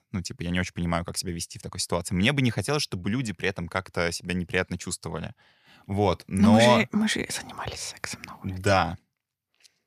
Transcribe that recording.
Ну, типа, я не очень понимаю, как себя вести в такой ситуации. Мне бы не хотелось, чтобы люди при этом как-то себя неприятно чувствовали. Мы же занимались сексом на улице. Да.